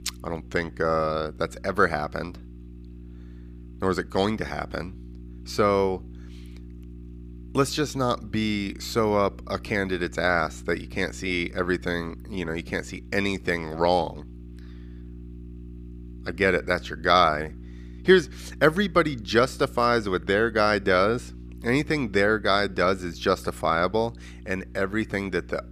I don't think uh, that's ever happened. Nor is it going to happen. So let's just not be so up a candidate's ass that you can't see everything, you know, you can't see anything wrong. I get it. That's your guy. Here's everybody justifies what their guy does. Anything their guy does is justifiable. And everything that the